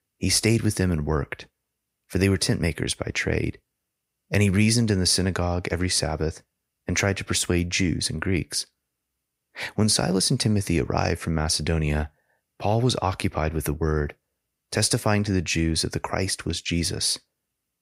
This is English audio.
he stayed with them and worked, for they were tent makers by trade. And he reasoned in the synagogue every Sabbath, and tried to persuade Jews and Greeks. When Silas and Timothy arrived from Macedonia, Paul was occupied with the word, testifying to the Jews that the Christ was Jesus.